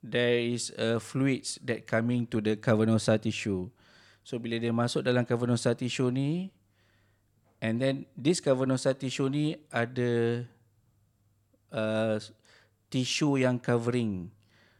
is a fluids that coming to the cavernosa tissue so bila dia masuk dalam cavernosa tissue ni and then this cavernosa tissue ni ada uh, tissue yang covering